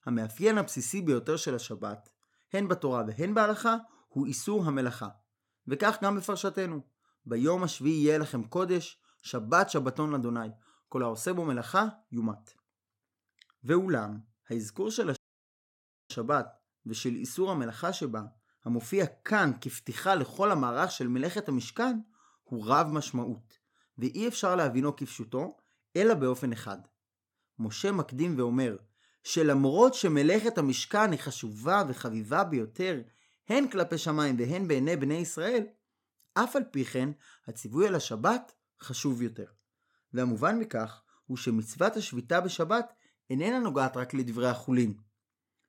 המאפיין הבסיסי ביותר של השבת, הן בתורה והן בהלכה, הוא איסור המלאכה. וכך גם בפרשתנו, ביום השביעי יהיה לכם קודש, שבת שבתון אדוני, כל העושה בו מלאכה יומת. ואולם, האזכור של השבת ושל איסור המלאכה שבה, המופיע כאן כפתיחה לכל המערך של מלאכת המשכן, הוא רב משמעות. ואי אפשר להבינו כפשוטו, אלא באופן אחד. משה מקדים ואומר, שלמרות שמלאכת המשכן היא חשובה וחביבה ביותר, הן כלפי שמיים והן בעיני בני ישראל, אף על פי כן, הציווי על השבת חשוב יותר. והמובן מכך, הוא שמצוות השביתה בשבת איננה נוגעת רק לדברי החולין.